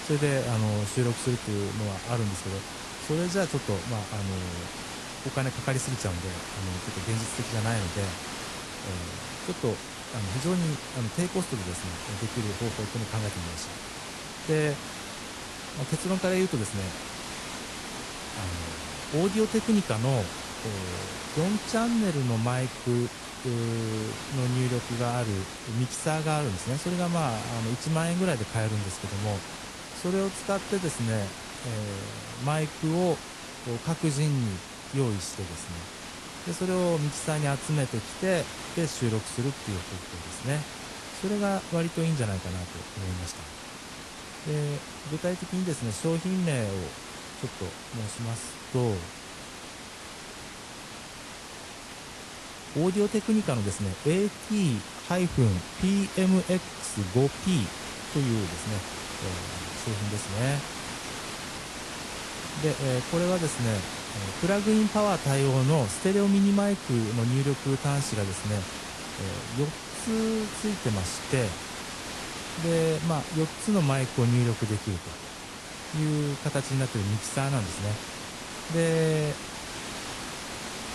それで、あのー、収録するっていうのはあるんですけどそれじゃあちょっと、まああのー、お金かかりすぎちゃうんで、あのー、ちょっと現実的じゃないので、えー、ちょっと。あの非常にあの低コストでですねできる方法というのを考えてみました。で、まあ、結論から言うとですねあのオーディオテクニカのお4チャンネルのマイクうの入力があるミキサーがあるんですねそれがまあ,あの1万円ぐらいで買えるんですけどもそれを使ってですね、えー、マイクを各人に用意してですねでそれをミキサーに集めてきてで収録するっていう方法ですねそれが割といいんじゃないかなと思いましたで具体的にですね商品名をちょっと申しますとオーディオテクニカのですね AT-PMX5P というですね、えー、製品ですねで、えー、これはですねプラグインパワー対応のステレオミニマイクの入力端子がですね4つついてましてで、まあ、4つのマイクを入力できるという形になっているミキサーなんですねで